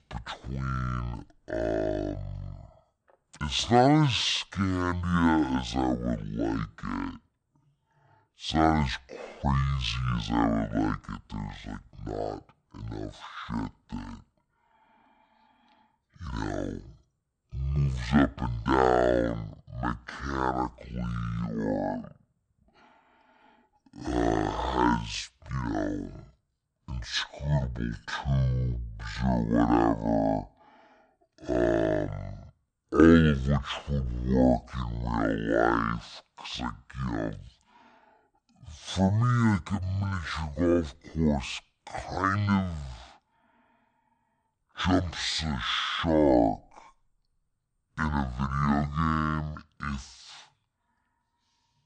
between um it's not as scandia as I would like it. It's not as crazy as I would like it. There's like not enough shit that, you know, moves up and down mechanically or uh has, you know, inscrutable tubes or whatever, um, all of which would work in real life. Cause like, you know, for me, like a miniature golf course kind of jumps a shark in a video game if